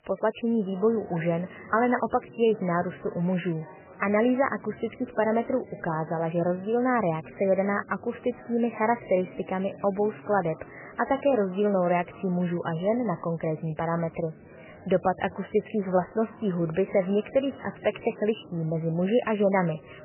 potlačení výbojů u žen, ale naopak k jejich nárůstu u mužů. Analýza akustických parametrů ukázala, že rozdílná reakce je daná akustickými charakteristikami obou skladeb a také rozdílnou reakcí mužů a žen na konkrétní parametry. Dopad akustických vlastností hudby se v některých aspektech liší mezi muži a ženami.